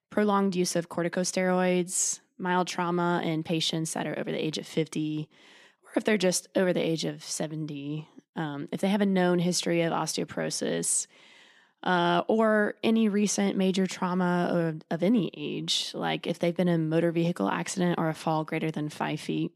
prolonged use of corticosteroids, mild trauma in patients that are over the age of 50, or if they're just over the age of 70, um, if they have a known history of osteoporosis. Uh, or any recent major trauma of, of any age, like if they've been in a motor vehicle accident or a fall greater than five feet,